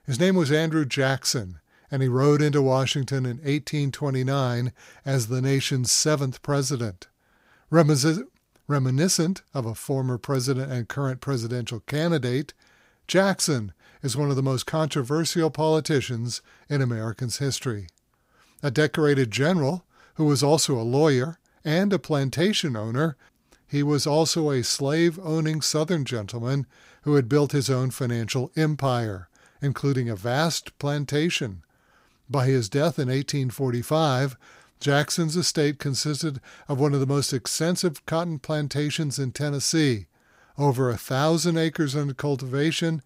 His name was Andrew Jackson and he rode into Washington in 1829 as the nation's seventh president. Reminisc- reminiscent of a former president and current presidential candidate, Jackson is one of the most controversial politicians in American's history. A decorated general, who was also a lawyer and a plantation owner, he was also a slave-owning southern gentleman who had built his own financial empire, including a vast plantation. By his death in 1845, Jackson's estate consisted of one of the most extensive cotton plantations in Tennessee, over a thousand acres under cultivation,